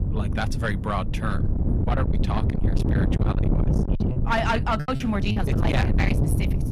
like that's a very broad term. What are we talking here, spirituality wise? I, I I'll go through more details, it's, but like yeah. a very specific